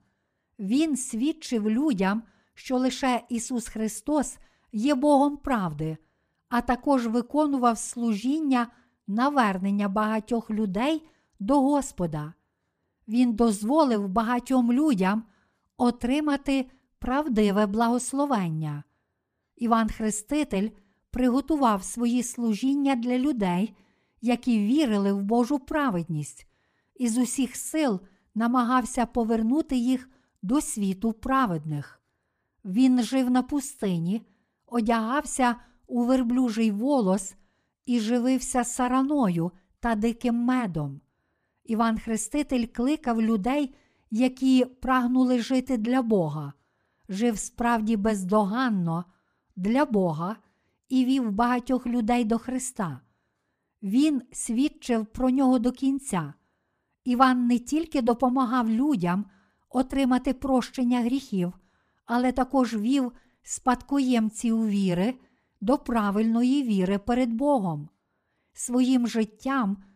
Він свідчив людям, що лише Ісус Христос є Богом правди, а також виконував служіння навернення багатьох людей до Господа. Він дозволив багатьом людям отримати правдиве благословення. Іван Христитель. Приготував свої служіння для людей, які вірили в Божу праведність, і з усіх сил намагався повернути їх до світу праведних. Він жив на пустині, одягався у верблюжий волос і живився сараною та диким медом. Іван Хреститель кликав людей, які прагнули жити для Бога, жив справді бездоганно, для Бога. І вів багатьох людей до Христа. Він свідчив про нього до кінця. Іван не тільки допомагав людям отримати прощення гріхів, але також вів спадкоємців віри до правильної віри перед Богом. Своїм життям